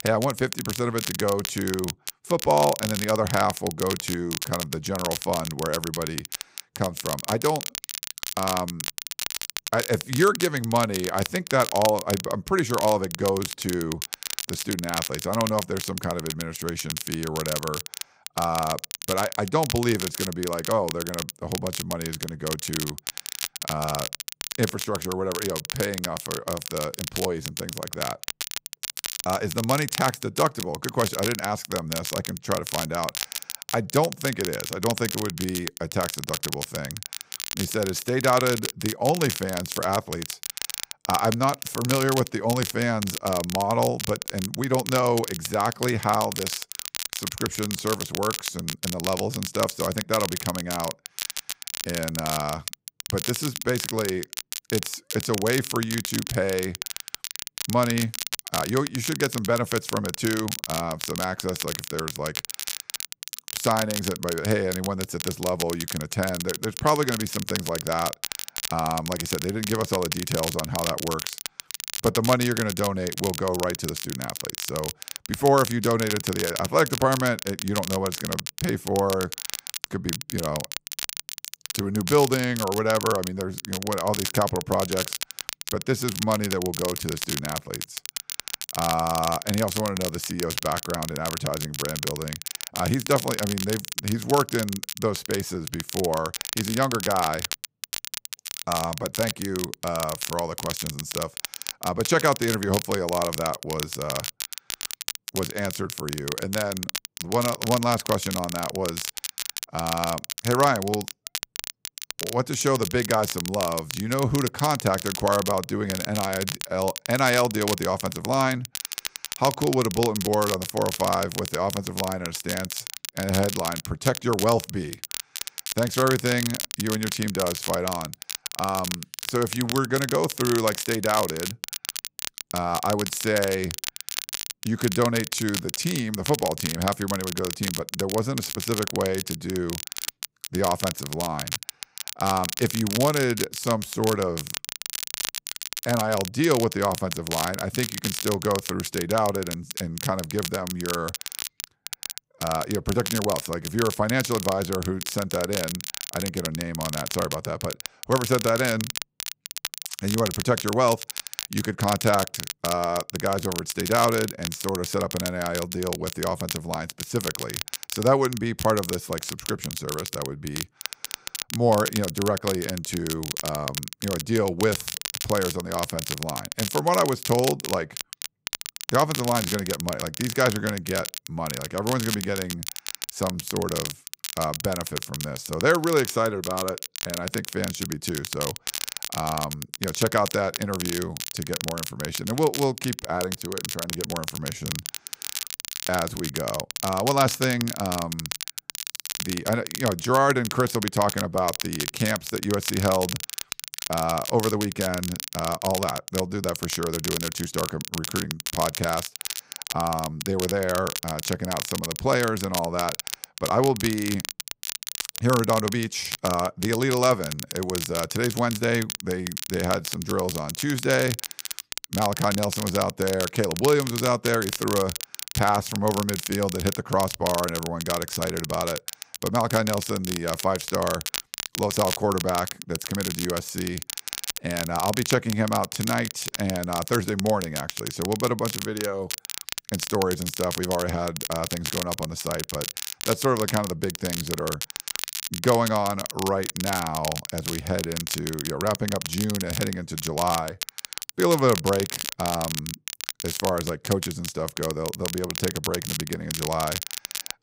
hey, I want 50% of it to go to football. And then the other half will go to kind of the general fund where everybody comes from. I don't, um I, if you're giving money, I think that all, I, I'm pretty sure all of it goes to, the student athletes. I don't know if there's some kind of administration fee or whatever, uh, but I, I don't believe it's going to be like, oh, they're going to a whole bunch of money is going to go to uh, infrastructure or whatever, you know, paying off of the employees and things like that. Uh, is the money tax deductible? Good question. I didn't ask them this. I can try to find out. I don't think it is. I don't think it would be a tax deductible thing. He said, "Is Stay Dotted the only fans for athletes?" I'm not familiar with the OnlyFans uh, model, but and we don't know exactly how this subscription service works and, and the levels and stuff. So I think that'll be coming out. In, uh but this is basically it's it's a way for you to pay money. Uh, you you should get some benefits from it too, uh, some access. Like if there's like signings and hey, anyone that's at this level, you can attend. There, there's probably going to be some things like that um like i said they didn't give us all the details on how that works but the money you're going to donate will go right to the student athletes so before if you donated to the athletic department it, you don't know what it's going to pay for it could be you know to a new building or whatever i mean there's you know what, all these capital projects but this is money that will go to the student athletes uh, and he also wanted to know the ceo's background in advertising and brand building uh, he's definitely i mean they've he's worked in those spaces before he's a younger guy uh, but thank you uh, for all the questions and stuff. Uh, but check out the interview. Hopefully a lot of that was uh, was answered for you. And then one, uh, one last question on that was, uh, hey, Ryan, well, what to show the big guys some love? Do you know who to contact to inquire about doing an NIL, NIL deal with the offensive line? How cool would a bulletin board on the 405 with the offensive line and a stance and a headline, protect your wealth be? Thanks for everything you and your team does. Fight on. Um, so, if you were going to go through like Stay Doubted, uh, I would say you could donate to the team, the football team. Half your money would go to the team, but there wasn't a specific way to do the offensive line. Um, if you wanted some sort of NIL deal with the offensive line, I think you can still go through Stay Doubted and, and kind of give them your, uh, you know, protecting your wealth. Like if you're a financial advisor who sent that in, I didn't get a name on that. Sorry about that. But whoever sent that in and you want to protect your wealth, you could contact uh, the guys over at Stay Doubted and sort of set up an NAIL deal with the offensive line specifically. So that wouldn't be part of this, like, subscription service. That would be more, you know, directly into, um, you know, a deal with players on the offensive line. And from what I was told, like, the offensive line is going to get money. Like, these guys are going to get money. Like, everyone's going to be getting some sort of, uh, benefit from this. So they're really excited about it and I think fans should be too. so um, you know check out that interview to get more information and we'll we'll keep adding to it and trying to get more information as we go. Uh, one last thing um, the uh, you know Gerard and Chris will be talking about the camps that USC held uh, over the weekend uh, all that they'll do that for sure. they're doing their two star com- recruiting podcast. Um, they were there uh, checking out some of the players and all that. But I will be here at Redondo Beach, uh, the Elite 11. It was uh, today's Wednesday. They, they had some drills on Tuesday. Malachi Nelson was out there. Caleb Williams was out there. He threw a pass from over midfield that hit the crossbar, and everyone got excited about it. But Malachi Nelson, the uh, five star Los Al quarterback that's committed to USC, and uh, I'll be checking him out tonight and uh, Thursday morning, actually. So we'll put a bunch of video. And Stories and stuff. We've already had uh, things going up on the site, but that's sort of the kind of the big things that are going on right now as we head into, you know, wrapping up June and heading into July. Be a little bit of a break um, as far as like coaches and stuff go. They'll, they'll be able to take a break in the beginning of July.